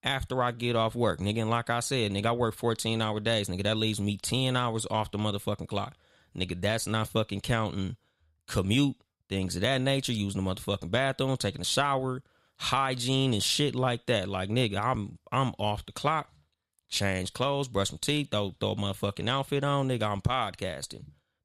after I get off work, nigga, and like I said, nigga, I work fourteen hour days, nigga. That leaves me ten hours off the motherfucking clock, nigga. That's not fucking counting commute things of that nature. Using the motherfucking bathroom, taking a shower, hygiene and shit like that. Like, nigga, I'm I'm off the clock. Change clothes, brush my teeth, throw throw my fucking outfit on, nigga. I'm podcasting,